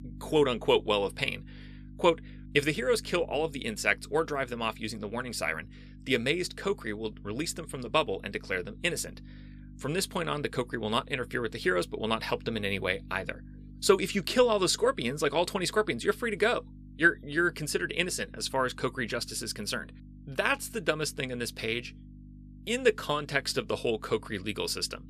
quote unquote well of pain? Quote If the heroes kill all of the insects or drive them off using the warning siren, the amazed Kokri will release them from the bubble and declare them innocent. From this point on, the Kokri will not interfere with the heroes but will not help them in any way either. So if you kill all the scorpions, like all 20 scorpions, you're free to go. You're, you're considered innocent as far as Kokri justice is concerned. That's the dumbest thing on this page. In the context of the whole Kokri legal system.